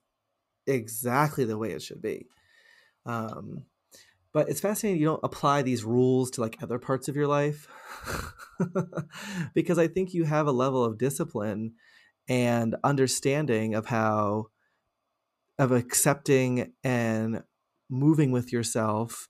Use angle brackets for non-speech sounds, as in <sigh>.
exactly the way it should be um but it's fascinating you don't apply these rules to like other parts of your life <laughs> because i think you have a level of discipline and understanding of how of accepting and moving with yourself